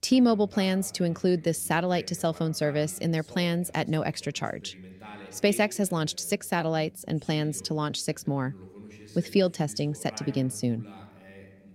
T Mobile plans to include this satellite to cell phone service in their plans at no extra charge. SpaceX has launched six satellites and plans to launch six more. With field testing set to begin soon.